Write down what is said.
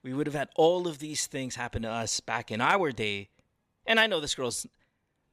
We would have had all of these things happen to us back in our day. And I know this girl's